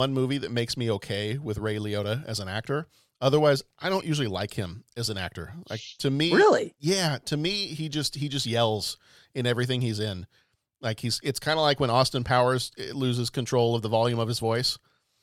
one movie that makes me okay with Ray Liotta as an actor. Otherwise, I don't usually like him as an actor. Like to me, really, yeah. To me, he just he just yells in everything he's in. Like he's it's kind of like when Austin Powers loses control of the volume of his voice.